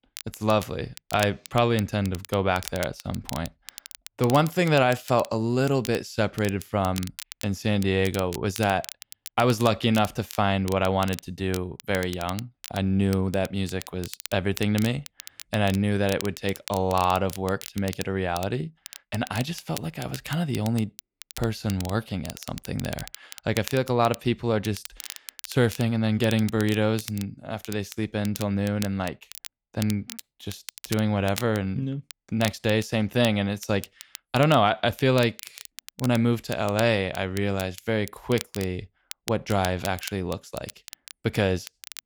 it's lovely. I probably intend to go back there at some point. The one thing that I felt a little bit separated from in San Diego was that I was lucky enough to find what I wanted to do very young. I knew that music was everything to me. And I knew that it would take a lot of work to make it a reality. And I just felt like I was kind of the only person working at something there. Like, I feel like a lot of people are just surfing and then getting burritos and after they sleep in till noon and like then just doing whatever. And the next day, same thing. And it's like, I don't know. I, I feel like when I moved to LA, I realized very quickly what drive actually looks like. Because